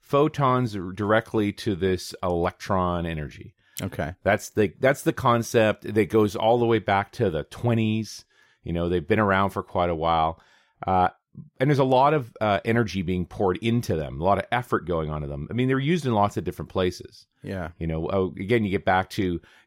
Photons directly to this electron energy. Okay. That's the that's the concept that goes all the way back to the 20s. You know, they've been around for quite a while. Uh, and there's a lot of uh, energy being poured into them, a lot of effort going on to them. I mean, they're used in lots of different places. Yeah. You know, again, you get back to